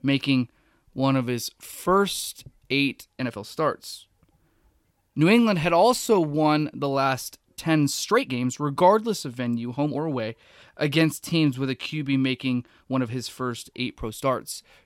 making one of his first eight NFL starts. New England had also won the last 10 straight games, regardless of venue, home or away, against teams with a QB making one of his first eight pro starts.